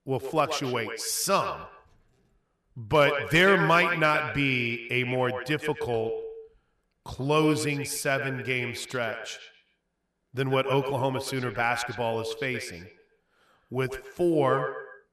will fluctuate some but there might not be a more difficult closing seven game stretch than what oklahoma sooner basketball is facing with four